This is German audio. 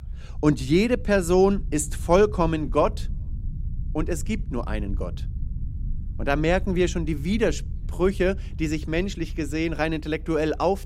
Und jede Person ist vollkommen Gott und es gibt nur einen Gott. Und da merken wir schon die Widersprüche, die sich menschlich gesehen rein intellektuell